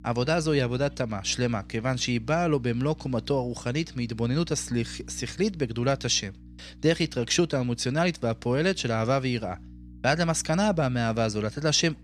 עבודה זוהי עבודה תמה, שלמה, כיוון שהיא באה לו במלוא קומתו הרוחנית מהתבוננות השכלית בגדולת השם, דרך התרגשות האמוציונלית והפועלת של אהבה ויראה, ועד למסקנה הבאה מהאהבה הזו, לתת להשם